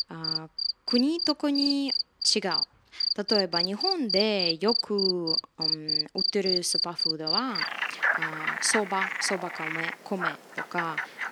あー国と国に違う例えば日本でよく、うん、売ってるスーパーフードはそばそば米とか